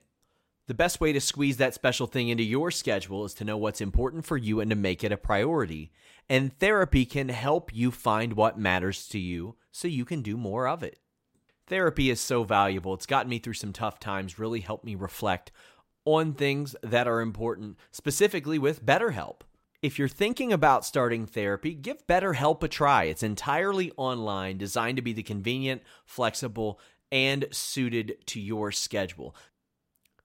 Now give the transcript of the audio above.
The best way to squeeze that special thing into your schedule is to know what's important for you and to make it a priority. And therapy can help you find what matters to you so you can do more of it. Therapy is so valuable. It's gotten me through some tough times, really helped me reflect on things that are important, specifically with BetterHelp. If you're thinking about starting therapy, give BetterHelp a try. It's entirely online, designed to be the convenient, flexible, and suited to your schedule.